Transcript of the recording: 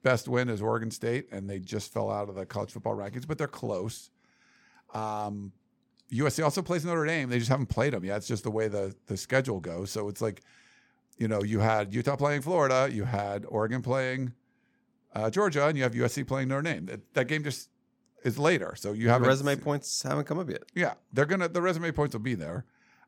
best win is Oregon State, and they just fell out of the college football rankings, but they're close. Um, USC also plays Notre Dame. They just haven't played them yet. It's just the way the, the schedule goes. So it's like, you know, you had Utah playing Florida, you had Oregon playing. Uh, Georgia and you have USC playing their name. That, that game just is later. So you have Resume seen. points haven't come up yet. Yeah. They're going to, the resume points will be there.